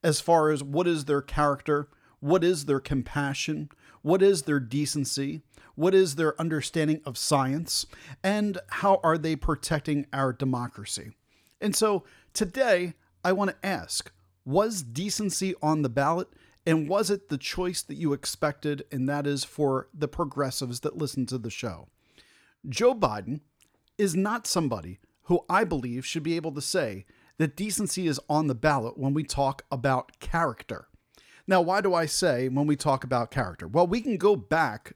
as far as what is their character, what is their compassion, what is their decency, what is their understanding of science, and how are they protecting our democracy. And so today, I want to ask was decency on the ballot? And was it the choice that you expected? And that is for the progressives that listen to the show. Joe Biden is not somebody who I believe should be able to say that decency is on the ballot when we talk about character. Now, why do I say when we talk about character? Well, we can go back